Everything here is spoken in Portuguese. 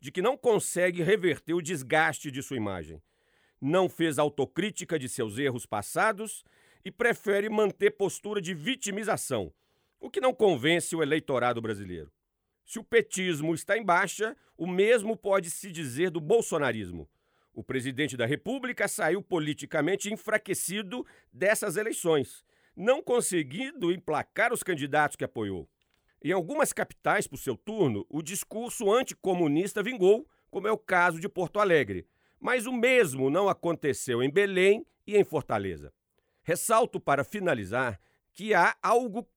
de que não consegue reverter o desgaste de sua imagem. Não fez autocrítica de seus erros passados e prefere manter postura de vitimização, o que não convence o eleitorado brasileiro. Se o petismo está em baixa, o mesmo pode-se dizer do bolsonarismo. O presidente da República saiu politicamente enfraquecido dessas eleições, não conseguindo emplacar os candidatos que apoiou. Em algumas capitais, por seu turno, o discurso anticomunista vingou, como é o caso de Porto Alegre. Mas o mesmo não aconteceu em Belém e em Fortaleza. Ressalto para finalizar que há algo